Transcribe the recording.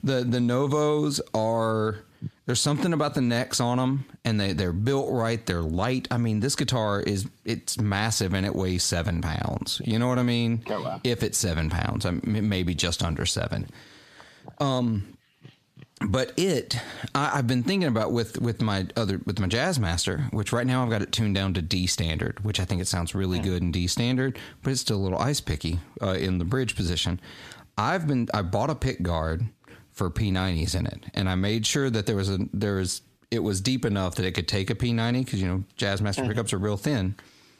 The The Novos are, there's something about the necks on them, and they, they're built right. They're light. I mean, this guitar is, it's massive and it weighs seven pounds. You know what I mean? If it's seven pounds, I mean, it maybe just under seven. Um, But it. I've been thinking about with, with my other with my Jazzmaster, which right now I've got it tuned down to D standard, which I think it sounds really yeah. good in D standard, but it's still a little ice picky uh, in the bridge position. I've been I bought a pick guard for P90s in it, and I made sure that there was a there was it was deep enough that it could take a P90 because you know Jazzmaster pickups are real thin,